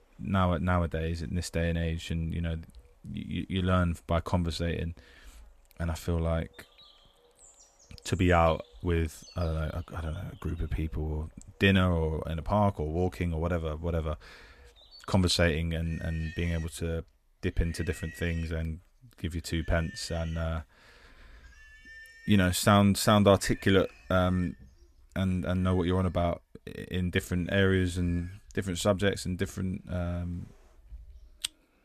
now. Nowadays, in this day and age, and you know, you, you learn by conversating. And I feel like to be out with a, I don't know a group of people or dinner or in a park or walking or whatever, whatever, conversating and and being able to dip into different things and give you two pence and uh, you know, sound sound articulate. Um, and, and know what you're on about in different areas and different subjects and different